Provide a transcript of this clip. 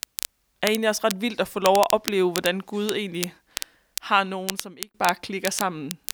er egentlig også ret vildt at få lov at opleve, hvordan Gud egentlig har nogen, som ikke bare klikker sammen